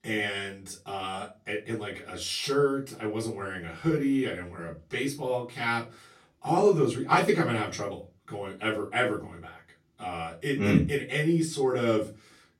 and, uh, and and like a shirt. I wasn't wearing a hoodie. I didn't wear a baseball cap. All of those. Re- I think I'm gonna have trouble going ever ever going back uh in, mm. in, in any sort of